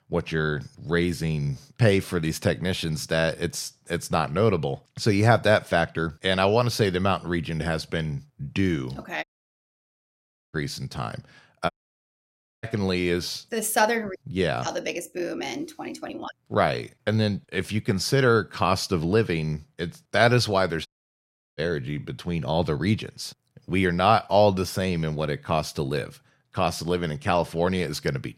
what you're raising pay for these technicians that it's it's not notable so you have that factor and I want to say the mountain region has been due okay increase in time secondly is the Southern, region yeah, the biggest boom in 2021. Right. And then if you consider cost of living, it's, that is why there's disparity between all the regions. We are not all the same in what it costs to live. Cost of living in California is going to be